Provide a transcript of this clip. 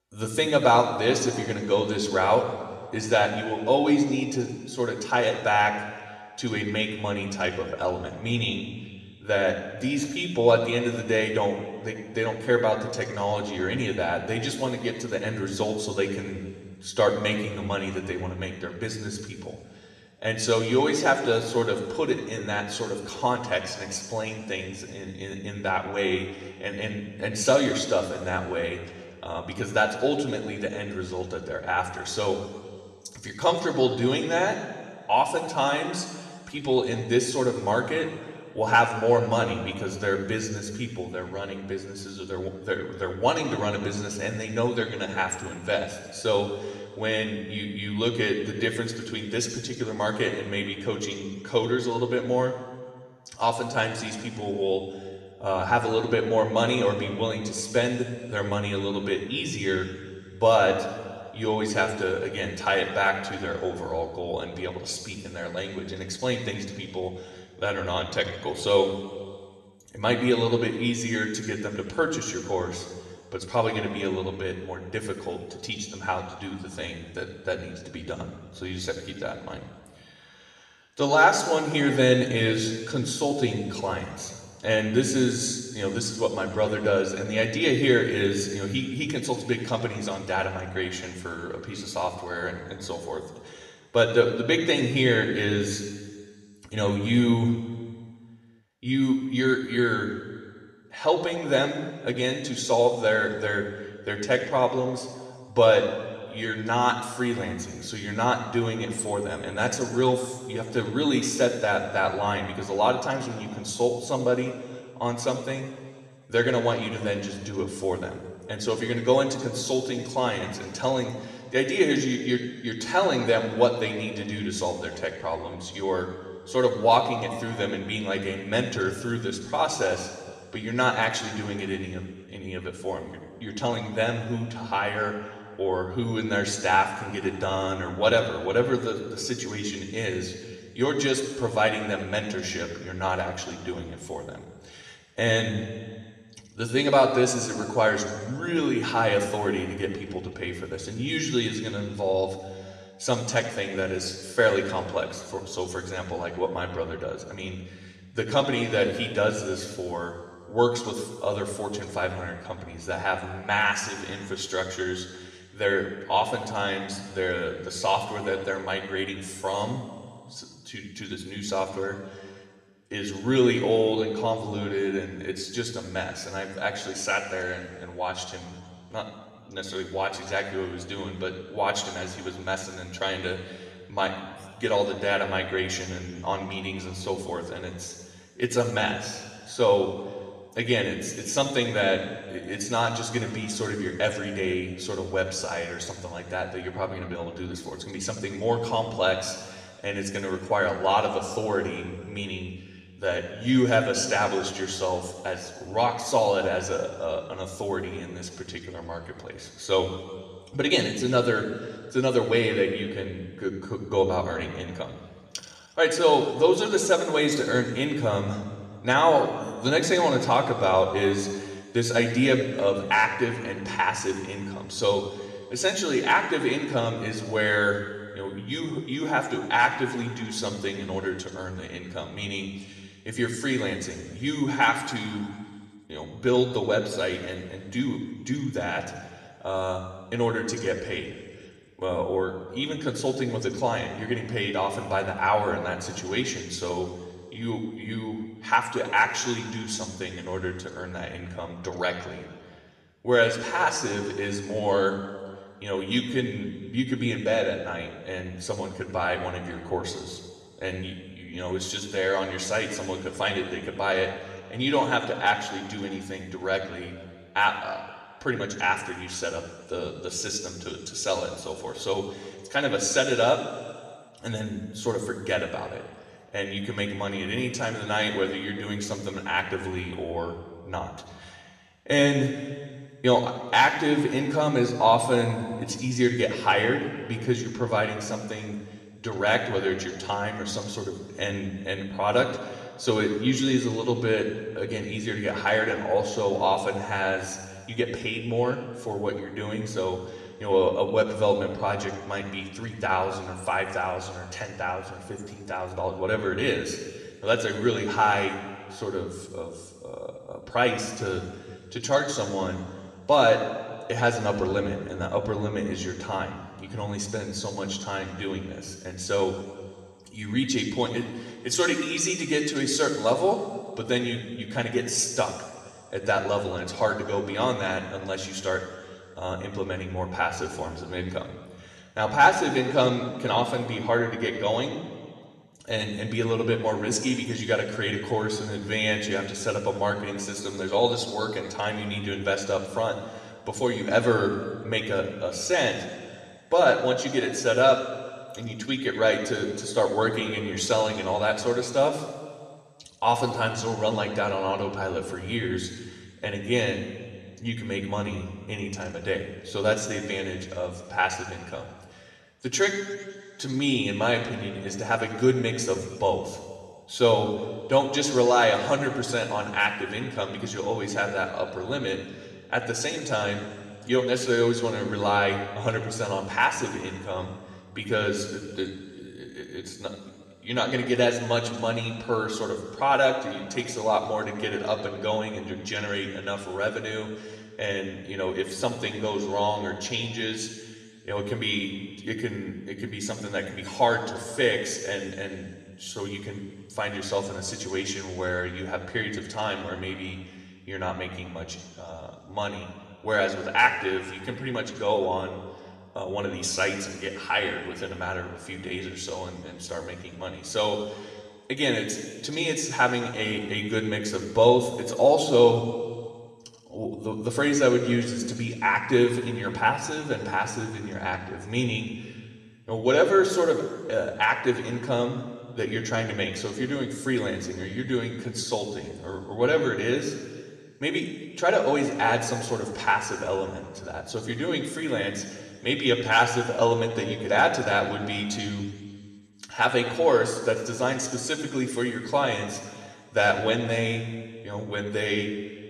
the thing about this if you're going to go this route is that you will always need to sort of tie it back to a make money type of element meaning that these people at the end of the day don't they, they don't care about the technology or any of that. They just want to get to the end result so they can start making the money that they want to make. They're business people. And so you always have to sort of put it in that sort of context and explain things in, in, in that way and and and sell your stuff in that way uh, because that's ultimately the end result that they're after. So if you're comfortable doing that, oftentimes people in this sort of market, will have more money because they're business people they're running businesses or they're they're, they're wanting to run a business and they know they're going to have to invest so when you you look at the difference between this particular market and maybe coaching coders a little bit more oftentimes these people will uh, have a little bit more money or be willing to spend their money a little bit easier but you always have to again tie it back to their overall goal and be able to speak in their language and explain things to people that are non-technical so it might be a little bit easier to get them to purchase your course but it's probably going to be a little bit more difficult to teach them how to do the thing that that needs to be done so you just have to keep that in mind the last one here then is consulting clients and this is you know this is what my brother does and the idea here is you know he he consults big companies on data migration for a piece of software and, and so forth but the the big thing here is you know you you you're you're helping them again to solve their their their tech problems but you're not freelancing so you're not doing it for them and that's a real you have to really set that that line because a lot of times when you consult somebody on something they're going to want you to then just do it for them and so if you're going to go into consulting clients and telling the idea is you're you're telling them what they need to do to solve their tech problems you're sort of walking it through them and being like a mentor through this process, but you're not actually doing it any of any of it for them. You're you're telling them who to hire or who in their staff can get it done or whatever. Whatever the, the situation is, you're just providing them mentorship. You're not actually doing it for them. And the thing about this is it requires really high authority to get people to pay for this and usually is going to involve some tech thing that is fairly complex. For, so, for example, like what my brother does. I mean, the company that he does this for works with other Fortune 500 companies that have massive infrastructures. They're oftentimes they're, the software that they're migrating from to, to this new software is really old and convoluted and it's just a mess. And I've actually sat there and, and watched him not necessarily watch exactly what he was doing, but watched him as he was messing and trying to my get all the data migration and on meetings and so forth. And it's it's a mess. So again, it's it's something that it's not just gonna be sort of your everyday sort of website or something like that that you're probably gonna be able to do this for. It's gonna be something more complex and it's gonna require a lot of authority, meaning that you have established yourself as rock solid as a, a, an authority in this particular marketplace. So, but again, it's another it's another way that you can go, go about earning income. All right. So those are the seven ways to earn income. Now, the next thing I want to talk about is this idea of active and passive income. So, essentially, active income is where you know you you have to actively do something in order to earn the income. Meaning. If you're freelancing, you have to you know build the website and and do do that uh, in order to get paid. Uh, or even consulting with a client, you're getting paid often by the hour in that situation, so you you have to actually do something in order to earn that income directly. Whereas passive is more, you know you can you could be in bed at night and someone could buy one of your courses and you, you you know it's just there on your site someone could find it they could buy it and you don't have to actually do anything directly at, uh, pretty much after you set up the the system to to sell it and so forth so it's kind of a set it up and then sort of forget about it and you can make money at any time of the night whether you're doing something actively or not and you know active income is often it's easier to get hired because you're providing something Direct, whether it's your time or some sort of end end product, so it usually is a little bit again easier to get hired, and also often has you get paid more for what you're doing. So you know, a, a web development project might be three thousand, or five thousand, or ten thousand, or fifteen thousand dollars, whatever it is. Now, that's a really high sort of of uh, price to to charge someone, but it has an upper limit and the upper limit is your time you can only spend so much time doing this and so you reach a point it, it's sort of easy to get to a certain level but then you you kind of get stuck at that level and it's hard to go beyond that unless you start uh, implementing more passive forms of income now passive income can often be harder to get going and and be a little bit more risky because you got to create a course in advance you have to set up a marketing system there's all this work and time you need to invest up front before you ever make a, a cent. But once you get it set up and you tweak it right to, to start working and you're selling and all that sort of stuff, oftentimes it'll run like that on autopilot for years. And again, you can make money any time of day. So that's the advantage of passive income. The trick to me, in my opinion, is to have a good mix of both. So don't just rely 100% on active income because you'll always have that upper limit at the same time you don't necessarily always want to rely 100% on passive income because it's not you're not going to get as much money per sort of product it takes a lot more to get it up and going and to generate enough revenue and you know if something goes wrong or changes you know it can be it can it can be something that can be hard to fix and and so you can find yourself in a situation where you have periods of time where maybe you're not making much uh, money, whereas with active, you can pretty much go on uh, one of these sites and get hired within a matter of a few days or so and, and start making money. So again, it's to me it's having a a good mix of both. It's also the, the phrase I would use is to be active in your passive and passive in your active meaning you know, whatever sort of uh, active income that you're trying to make. So if you're doing freelancing or you're doing consulting or, or whatever it is, maybe try to always add some sort of passive element to that. So if you're doing freelance, maybe a passive element that you could add to that would be to have a course that's designed specifically for your clients that when they, you know, when they